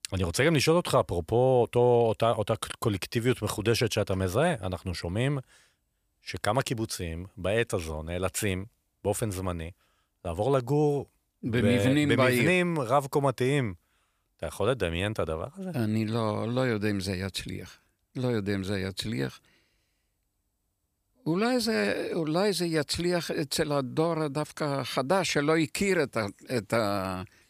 אני רוצה גם לשאול אותך, אפרופו אותו, אותה, אותה קולקטיביות מחודשת שאתה מזהה, אנחנו שומעים שכמה קיבוצים בעת הזו נאלצים באופן זמני, לעבור לגור במבנים רב-קומתיים. אתה יכול לדמיין את הדבר הזה? אני לא, לא יודע אם זה יצליח. לא יודע אם זה יצליח. אולי זה, אולי זה יצליח אצל הדור הדווקא החדש, שלא הכיר את, את,